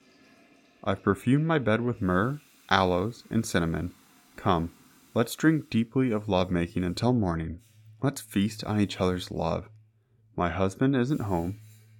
i've perfumed my bed with myrrh aloes and cinnamon come Let's drink deeply of love-making until morning let's feast on each other's love my husband isn't home